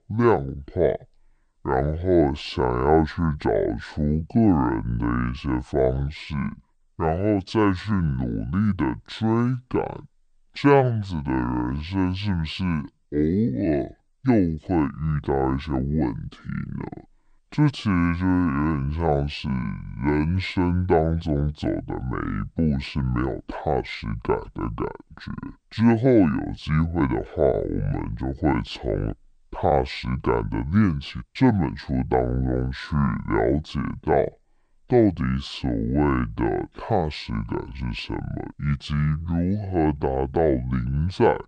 量化。然后想要去找出个人的一些方式，然后再去努力的追赶，这样子的人生是不是偶尔又会遇到一些问题呢？这其实就是有点像是人生当中走的每一步是没有踏实感的感觉。之后有机会的话，我们就会从《踏实感的练习》这本书当中去了解到，到底所谓的踏实感是什么，以及如何达到零。在